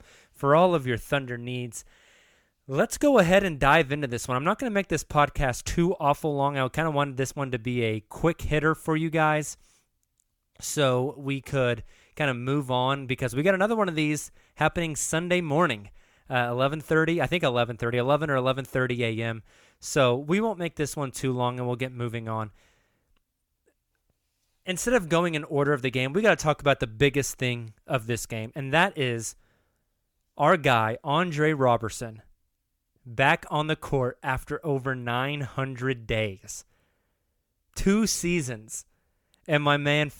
for all of your thunder needs let's go ahead and dive into this one i'm not going to make this podcast too awful long i kind of wanted this one to be a quick hitter for you guys so we could kind of move on because we got another one of these happening sunday morning 11.30 i think 11.30 11 or 11.30 am so we won't make this one too long and we'll get moving on instead of going in order of the game we got to talk about the biggest thing of this game and that is our guy andre robertson back on the court after over 900 days two seasons and my man